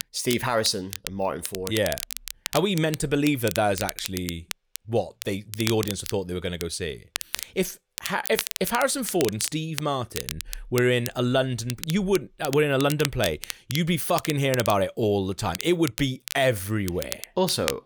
Steve Harrison and Martin Ford? Yeah. Are we meant to believe that that's actually what they the audience thought they were going to go see? If ha- if if Harrison Ford and Steve Martin were in a London, you wouldn't uh, were in a London play, you'd be fucking hearing about it all the time. It would be everywhere. Also,